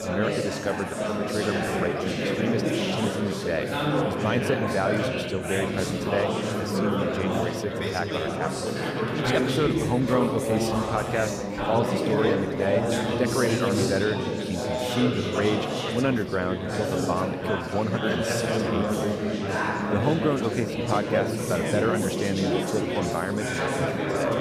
America discovered the perpetrator was a right wing extremist, Timothy McVeigh, whose mindset and values are still very present today, as seen in the January 6th attack on our Capitol. Each episode of the Homegrown OKC podcast follows the story of McVeigh, a decorated Army veteran who became consumed with rage, went underground, and built a bomb that killed 168 people. The Homegrown OKC podcast is about a better understanding of the political environment in our country today.